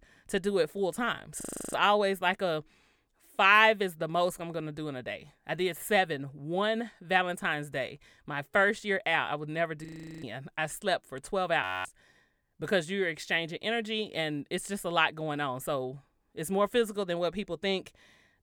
to do it full time. So was always like a five is the most i'm gonna do in a day i did seven one valentine's day my first year out i would never do again i slept for 12 hours because you're exchanging energy and it's just a lot going on so it's more physical than what people think